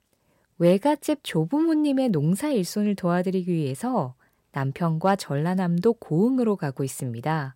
외갓집 조부모님의 농사 일손을 도와드리기 위해서 남편과 전라남도 고흥으로 가고 있습니다.